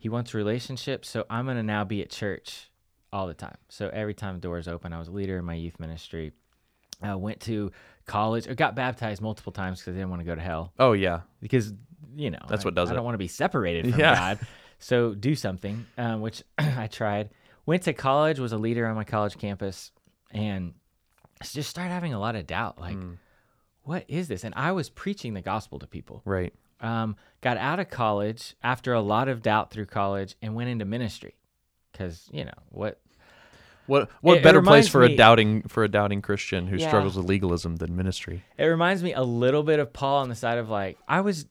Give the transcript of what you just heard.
He wants a relationship. so I'm gonna now be at church. All the time. So every time the doors open, I was a leader in my youth ministry. I uh, went to college or got baptized multiple times because I didn't want to go to hell. Oh yeah, because you know that's I, what does it. I don't want to be separated from yeah. God. So do something, um, which I tried. Went to college, was a leader on my college campus, and mm. just started having a lot of doubt. Like, mm. what is this? And I was preaching the gospel to people. Right. Um, got out of college after a lot of doubt through college and went into ministry because you know what. What what it better place for me, a doubting for a doubting Christian who yeah. struggles with legalism than ministry? It reminds me a little bit of Paul on the side of like I was